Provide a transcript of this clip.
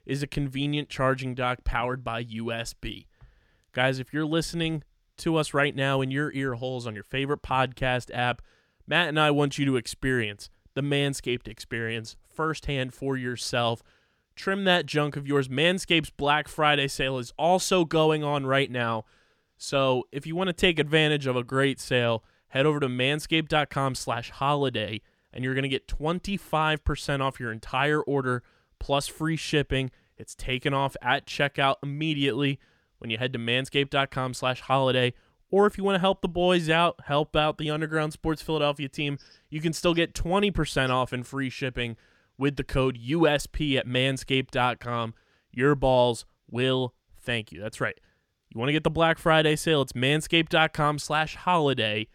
is a convenient charging dock powered by usb guys if you're listening to us right now in your ear holes on your favorite podcast app, Matt and I want you to experience the Manscaped experience firsthand for yourself. Trim that junk of yours. Manscaped's Black Friday sale is also going on right now, so if you want to take advantage of a great sale, head over to Manscaped.com/holiday and you're gonna get 25% off your entire order plus free shipping. It's taken off at checkout immediately when you head to manscaped.com slash holiday or if you want to help the boys out help out the underground sports philadelphia team you can still get 20% off and free shipping with the code usp at manscaped.com your balls will thank you that's right you want to get the black friday sale it's manscaped.com slash holiday